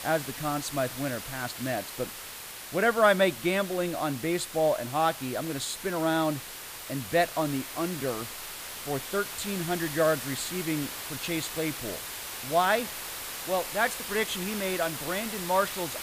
as the Smythe winner past Metz. But whatever I make gambling on baseball and hockey, I'm going to spin around and bet on the under for 1,300 yards receiving for Chase Claypool. Why? Well, that's the prediction he made on Brandon Marshall's